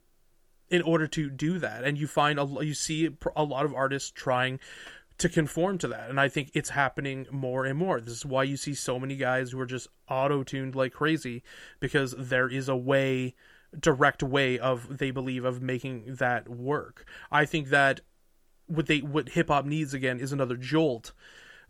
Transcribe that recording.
in order to do that, and you find a you see a lot of artists trying to conform to that, and I think it's happening more and more. This is why you see so many guys who are just auto tuned like crazy because there is a way direct way of they believe of making that work i think that what they what hip hop needs again is another jolt